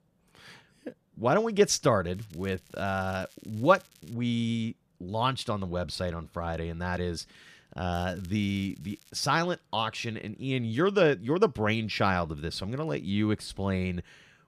why don't we get started with uh what we launched on the website on friday and that is uh, the the silent auction and Ian, you're the you're the brainchild of this, so I'm gonna let you explain